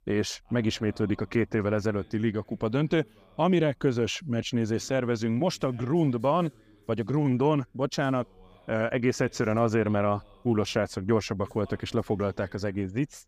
és megismétlődik a két évvel ezelőtti Liga Kupa döntő, amire közös meccsnézést szervezünk most a Grundban, vagy a Grundon, bocsánat, egész egyszerűen azért, mert a húlos srácok gyorsabbak voltak és lefoglalták az egész